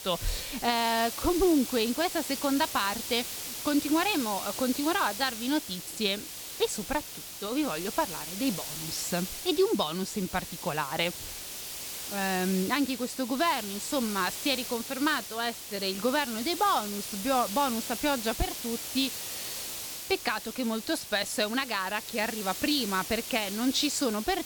eh, comunque in questa seconda parte continueremo continuerò a darvi notizie e soprattutto vi voglio parlare dei bonus e di un bonus in particolare Um, anche questo governo insomma si è riconfermato essere il governo dei bonus bio- bonus a pioggia per tutti peccato che molto spesso è una gara che arriva prima perché non ci sono per